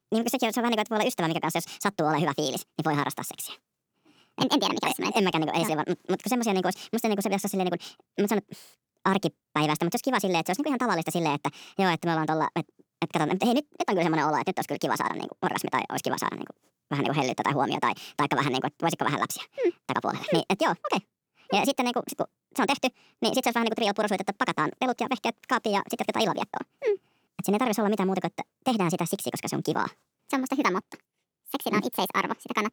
Niin, kun sekin on, se on, vähän niin kuin, että voi olla ystävä, mikä kanssa jos sattuu ole hyvä fiilis, niin voi harrastaa seksiä. En, en tiedä, mikä olisi semmoinen. En, en mäkään, niin kuin, ei Joo. sille vaan, mutta, mut, kun semmoisia niin kuin olisi, musta niin kuin se pitäisi olla silleen niin kuin, mä oon sanonut arki päivästä, mutta se olisi kiva silleen, että se olisi niinku ihan tavallista sille, että joo, että me ollaan tuolla, että et, et katsotaan, että hei nyt, nyt on kyllä semmoinen olo, että nyt olisi kyllä kiva saada niinku orgasmi tai olisi kiva saada niinku vähän niinku hellyyttä tai huomio tai taikka vähän niin kuin, että voisitko vähän läpsiä mm. takapuolelle. Mm. Niin, että joo, okei. Okay. Mm. Ja sitten niin kuin, sit kun se on tehty, niin sitten se olisi vähän niin kuin trial pursuit, että pakataan lelut ja vehkeet kaapiin ja sitten jatketaan illanviettoon. Mm. Että sinne ei tarvitsisi olla mitään muuta kuin, että Tehdään sitä siksi, koska se on kivaa. Se on minusta hyvä motto. Seksillä mm. on itseisarvo. Sitä